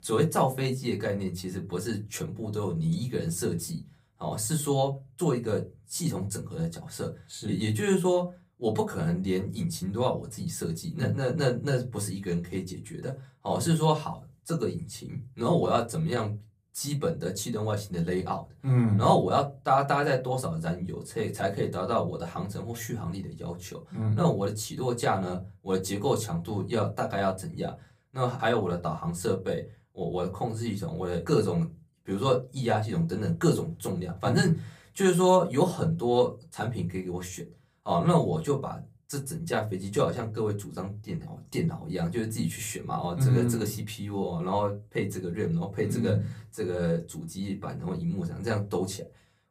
所谓造飞机的概念，其实不是全部都有你一个人设计，哦，是说做一个。系统整合的角色是也，也就是说，我不可能连引擎都要我自己设计、嗯，那那那那不是一个人可以解决的。好、哦，是说好这个引擎，然后我要怎么样基本的气动外形的 layout，嗯，然后我要搭搭载多少燃油才才可以达到我的航程或续航力的要求？嗯、那我的起落架呢？我的结构强度要大概要怎样？那还有我的导航设备，我我的控制系统，我的各种。比如说液压系统等等各种重量，反正就是说有很多产品可以给我选、嗯、哦。那我就把这整架飞机就好像各位组装电脑电脑一样，就是自己去选嘛哦。这个这个 CPU 哦，然后配这个 RAM，然后配这个、嗯、这个主机板，然后屏幕上这样兜起来